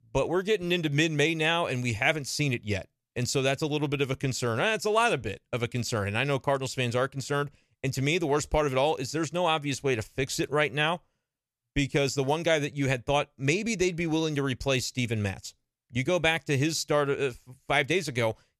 but we're getting into mid-May now, and we haven't seen it yet. And so that's a little bit of a concern. That's a lot of bit of a concern, and I know Cardinals fans are concerned. And to me, the worst part of it all is there's no obvious way to fix it right now because the one guy that you had thought maybe they'd be willing to replace Steven Matz, you go back to his start of, uh, five days ago,